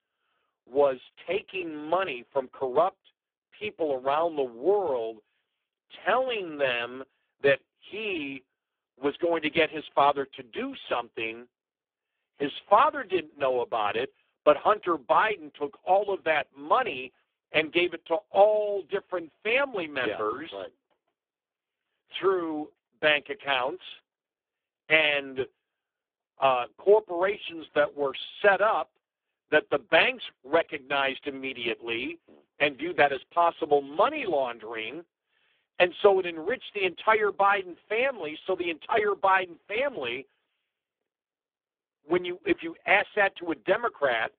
was taking money from corrupt people around the world telling them that he was going to get his father to do something his father didn't know about it but Hunter Biden took all of that money and gave it to all different family members yeah, right. through bank accounts and uh, corporations that were set up that the banks recognized immediately and viewed that as possible money laundering. And so it enriched the entire Biden family. So the entire Biden family when you if you ask that to a Democrat,